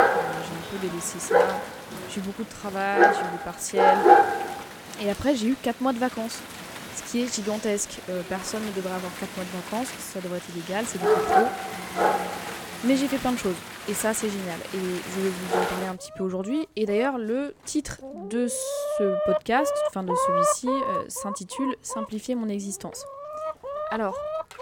j'ai un peu délaissé ça. J'ai eu beaucoup de travail, j'ai eu les partiels, et après j'ai eu quatre mois de vacances. Ce qui est gigantesque, euh, personne ne devrait avoir 4 mois de vacances, ça devrait être illégal, c'est beaucoup trop. Mais j'ai fait plein de choses, et ça c'est génial. Et je vais vous en parler un petit peu aujourd'hui. Et d'ailleurs, le titre de ce podcast, enfin de celui-ci, euh, s'intitule Simplifier mon existence. Alors,